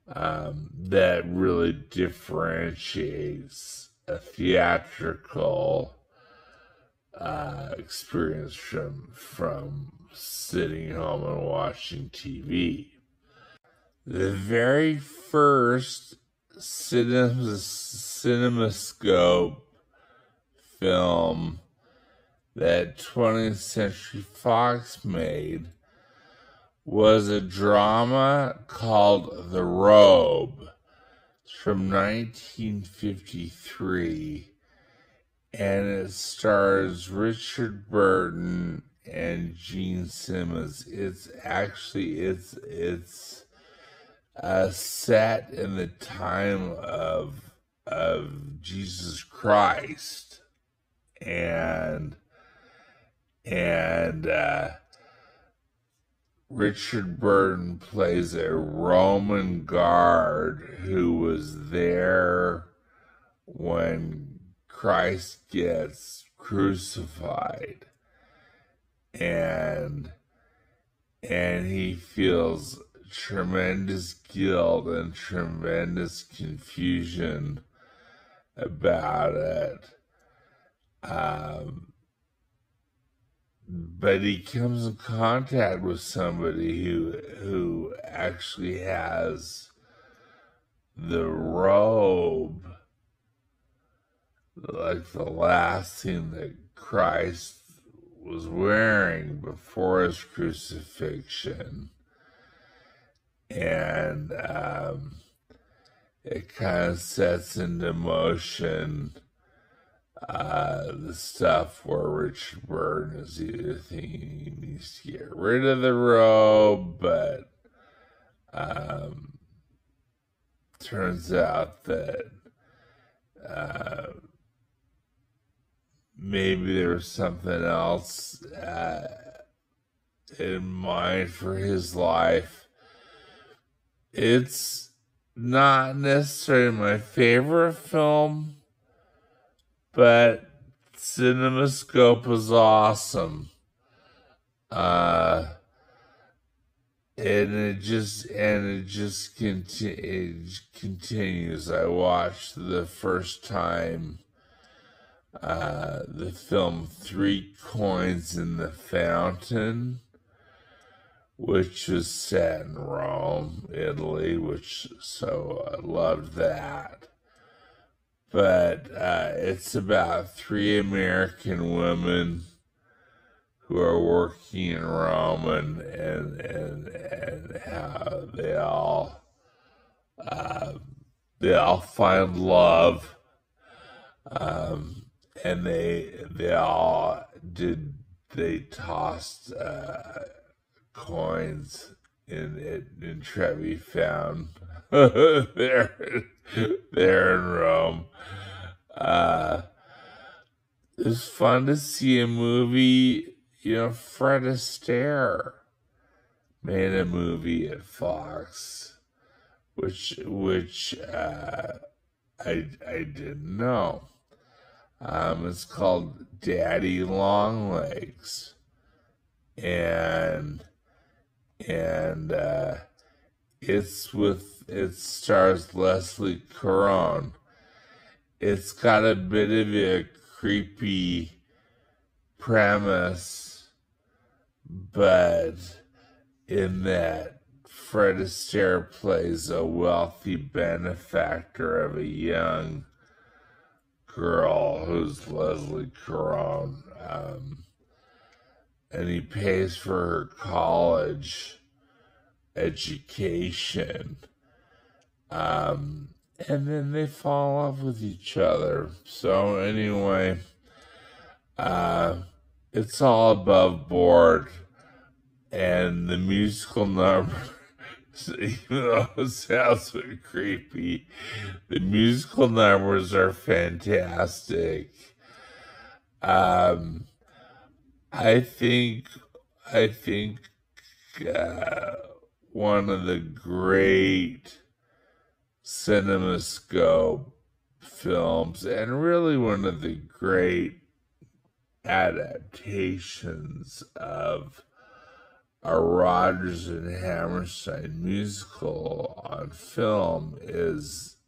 um, that really differentiates a theatrical uh, experience from from sitting home and watching TV. The very first Cinemascope cinema film that 20th Century Fox made was a drama called The Robe. It's from 1953 and it stars Richard Burton and Gene Simmons. It's actually it's it's a set in the time of of Jesus Christ and and uh, Richard Burton plays a Roman guard who was there when Christ gets crucified and and he feels tremendous guilt and tremendous confusion about it. Um, but he comes in contact with somebody who, who actually has the robe, like the last thing that Christ was wearing before his crucifixion. And um, it kind of sets into motion uh, the stuff where Richard Burton is either thinking he needs to get rid of the robe, but um, turns out that uh, maybe there was something else. Uh, in mind for his life. It's not necessarily my favorite film, but Cinemascope is awesome. Uh and it just and it just, conti- it just continues. I watched the first time uh the film Three Coins in the Fountain, which was set in Rome, Italy, which so I loved that. But uh it's about three American women who are working in Rome and and and, and how they all uh they all find love um and they they all did they tossed uh coins in in Trevi found there there in Rome uh it was fun to see a movie you know Fred Astaire made a movie at Fox which which uh i i didn't know um it's called Daddy Long Legs and and uh, it's with it stars Leslie Caron it's got a bit of a creepy premise but in that Fred Astaire plays a wealthy benefactor of a young Girl, who's Leslie Caron, um, and he pays for her college education, um, and then they fall in love with each other. So anyway, uh, it's all above board, and the musical numbers—even though it sounds a bit so creepy—the musical numbers are fantastic. Um, I think I think uh, one of the great cinemaScope films, and really one of the great adaptations of a Rodgers and Hammerstein musical on film, is